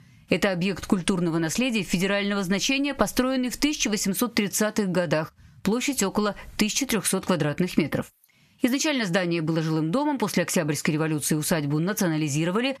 Это объект культурного наследия федерального значения, построенный в 1830-х годах, площадь около 1300 квадратных метров. Изначально здание было жилым домом, после Октябрьской революции усадьбу национализировали